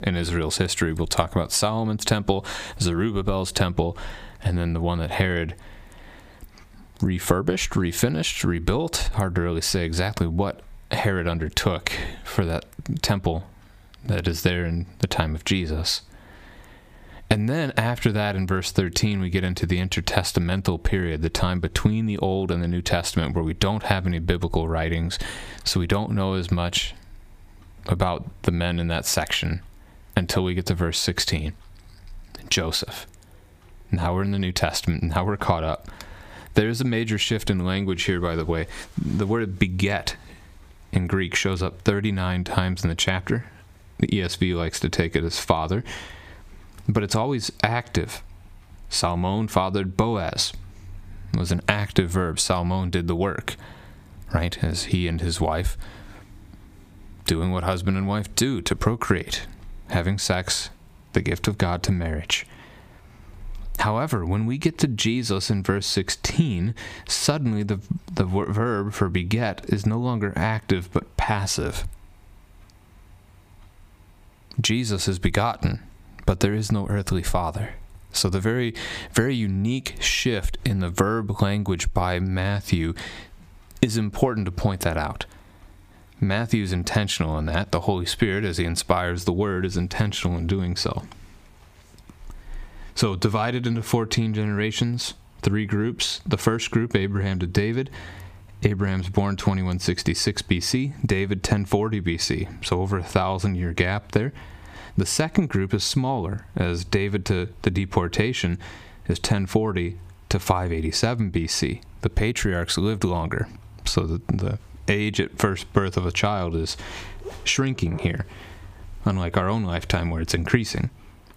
in Israel's history, we'll talk about Solomon's temple, Zerubbabel's temple, and then the one that Herod refurbished, refinished, rebuilt. Hard to really say exactly what Herod undertook for that temple that is there in the time of Jesus. And then after that, in verse 13, we get into the intertestamental period, the time between the Old and the New Testament, where we don't have any biblical writings, so we don't know as much. About the men in that section, until we get to verse 16, Joseph. Now we're in the New Testament, and how we're caught up. There is a major shift in language here, by the way. The word "beget" in Greek shows up 39 times in the chapter. The ESV likes to take it as "father," but it's always active. Salmon fathered Boaz; it was an active verb. Salmon did the work, right as he and his wife. Doing what husband and wife do to procreate, having sex, the gift of God to marriage. However, when we get to Jesus in verse 16, suddenly the, the v- verb for beget is no longer active but passive. Jesus is begotten, but there is no earthly father. So the very, very unique shift in the verb language by Matthew is important to point that out. Matthew's intentional in that the Holy Spirit, as He inspires the Word, is intentional in doing so. So divided into fourteen generations, three groups. The first group, Abraham to David, Abraham's born twenty one sixty six B C. David ten forty B C. So over a thousand year gap there. The second group is smaller, as David to the deportation, is ten forty to five eighty seven B C. The patriarchs lived longer, so the. the age at first birth of a child is shrinking here unlike our own lifetime where it's increasing